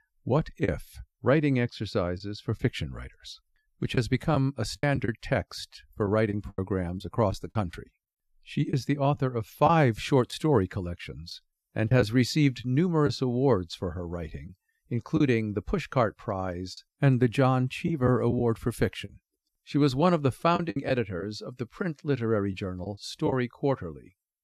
What If? Writing Exercises for Fiction Writers, which has become a standard text for writing programs across the country. She is the author of five short story collections and has received numerous awards for her writing. Including the Pushcart Prize and the John Cheever Award for Fiction. She was one of the founding editors of the print literary journal Story Quarterly,